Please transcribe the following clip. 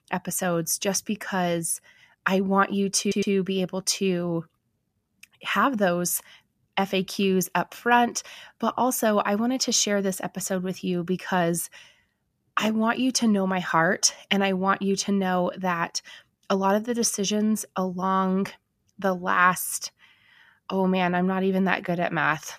episodes, just because I want you to be able to have those. FAQs up front. But also, I wanted to share this episode with you because I want you to know my heart. And I want you to know that a lot of the decisions along the last, oh man, I'm not even that good at math,